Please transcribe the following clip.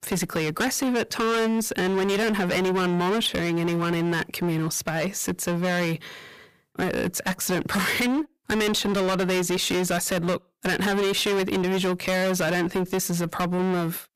Physically aggressive at times. And when you don't have anyone monitoring anyone in that communal space, it's a very, it's accident prone. I mentioned a lot of these issues. I said, look, I don't have an issue with individual carers. I don't think this is a problem of